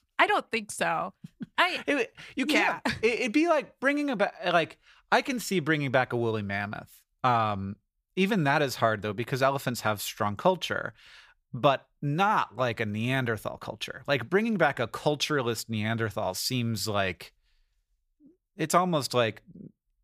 I don't think so. I, you can't. Yeah. It, it'd be like bringing about like I can see bringing back a woolly mammoth. Um, even that is hard though because elephants have strong culture, but not like a Neanderthal culture. Like bringing back a culturalist Neanderthal seems like. It's almost like